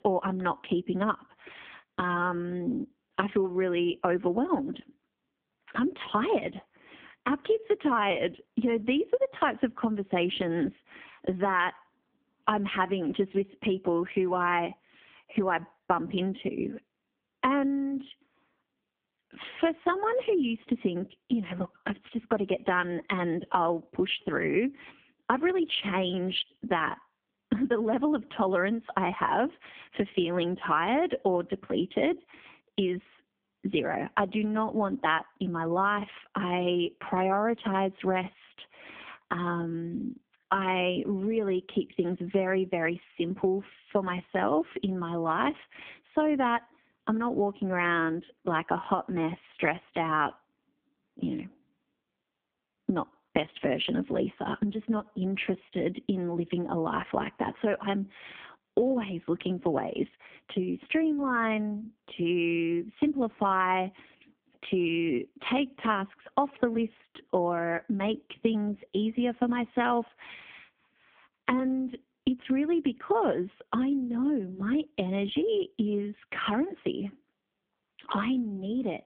or I'm not keeping up. Um, I feel really overwhelmed. I'm tired our kids are tired you know these are the types of conversations that i'm having just with people who i who i bump into and for someone who used to think you know look i've just got to get done and i'll push through i've really changed that the level of tolerance i have for feeling tired or depleted is Zero. I do not want that in my life. I prioritize rest. Um, I really keep things very, very simple for myself in my life, so that I'm not walking around like a hot mess, stressed out. You know, not best version of Lisa. I'm just not interested in living a life like that. So I'm. Always looking for ways to streamline, to simplify, to take tasks off the list or make things easier for myself. And it's really because I know my energy is currency. I need it